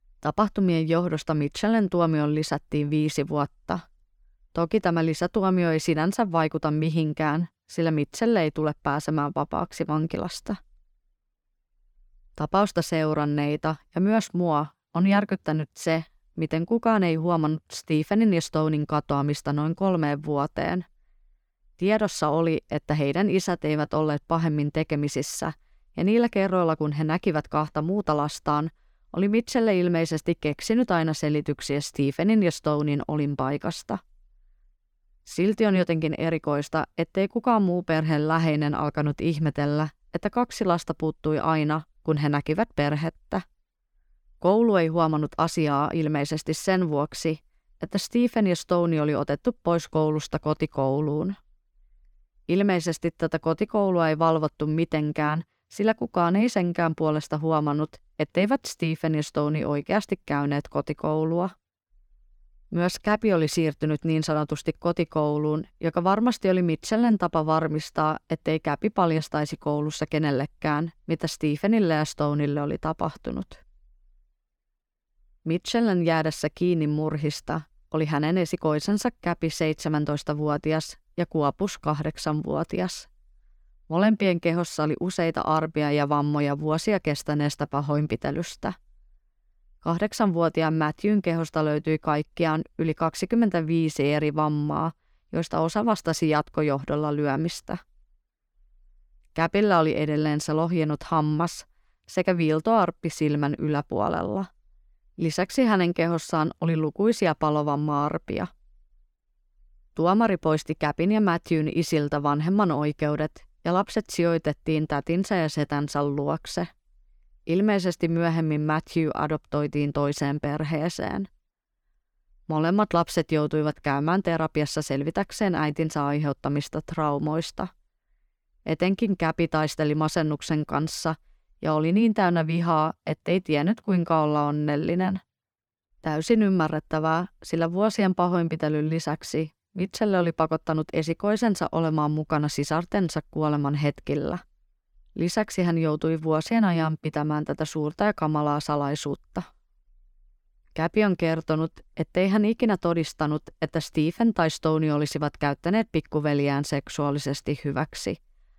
Tapahtumien johdosta Mitchellen tuomion lisättiin viisi vuotta. Toki tämä lisätuomio ei sinänsä vaikuta mihinkään, sillä Mitselle ei tule pääsemään vapaaksi vankilasta. Tapausta seuranneita ja myös mua on järkyttänyt se, miten kukaan ei huomannut Stephenin ja Stonein katoamista noin kolmeen vuoteen. Tiedossa oli, että heidän isät eivät olleet pahemmin tekemisissä, ja niillä kerroilla kun he näkivät kahta muuta lastaan, oli mitselle ilmeisesti keksinyt aina selityksiä Stephenin ja Stonein olinpaikasta. Silti on jotenkin erikoista, ettei kukaan muu perheen läheinen alkanut ihmetellä, että kaksi lasta puuttui aina, kun he näkivät perhettä. Koulu ei huomannut asiaa ilmeisesti sen vuoksi, että Stephen ja Stone oli otettu pois koulusta kotikouluun. Ilmeisesti tätä kotikoulua ei valvottu mitenkään, sillä kukaan ei senkään puolesta huomannut, etteivät Stephen ja Stone oikeasti käyneet kotikoulua. Myös käpi oli siirtynyt niin sanotusti kotikouluun, joka varmasti oli mitsellen tapa varmistaa, ettei käpi paljastaisi koulussa kenellekään, mitä Stephenille ja Stonille oli tapahtunut. Mitchellin jäädessä kiinni murhista oli hänen esikoisensa käpi 17-vuotias ja Kuopus 8-vuotias. Molempien kehossa oli useita arpia ja vammoja vuosia kestäneestä pahoinpitelystä. Kahdeksan-vuotiaan kehosta löytyi kaikkiaan yli 25 eri vammaa, joista osa vastasi jatkojohdolla lyömistä. Käpillä oli edelleensä lohjenut hammas sekä viiltoarppi silmän yläpuolella. Lisäksi hänen kehossaan oli lukuisia palovan maarpia. Tuomari poisti Käpin ja Matthewn isiltä vanhemman oikeudet ja lapset sijoitettiin tätinsä ja setänsä luokse. Ilmeisesti myöhemmin Matthew adoptoitiin toiseen perheeseen. Molemmat lapset joutuivat käymään terapiassa selvitäkseen äitinsä aiheuttamista traumoista. Etenkin Käpi taisteli masennuksen kanssa ja oli niin täynnä vihaa, ettei tiennyt kuinka olla onnellinen. Täysin ymmärrettävää, sillä vuosien pahoinpitelyn lisäksi Mitchell oli pakottanut esikoisensa olemaan mukana sisartensa kuoleman hetkillä. Lisäksi hän joutui vuosien ajan pitämään tätä suurta ja kamalaa salaisuutta. Käpi on kertonut, ettei hän ikinä todistanut, että Stephen tai Stone olisivat käyttäneet pikkuveliään seksuaalisesti hyväksi.